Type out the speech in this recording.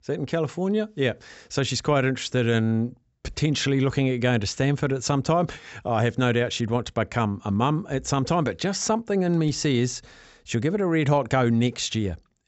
Is that in California? Yeah. So she's quite interested in potentially looking at going to Stanford at some time. I have no doubt she'd want to become a mum at some time, but just something in me says she'll give it a red hot go next year.